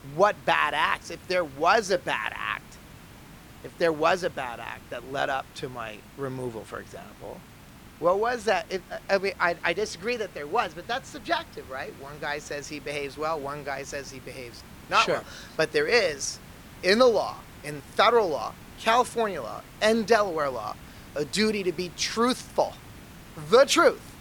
what bad acts. If there was a bad act, if there was a bad act that led up to my removal, for example, what was that? If, I mean, I I disagree that there was, but that's subjective, right? One guy says he behaves well. One guy says he behaves not sure. well. But there is in the law, in federal law, California law, and Delaware law, a duty to be truthful. The truth